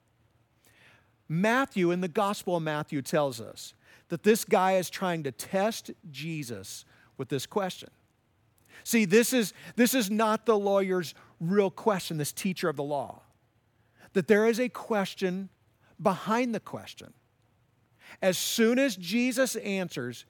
Matthew, in the Gospel of Matthew, tells us that this guy is trying to test Jesus with this question. See, this is, this is not the lawyer's real question, this teacher of the law, that there is a question behind the question. As soon as Jesus answers,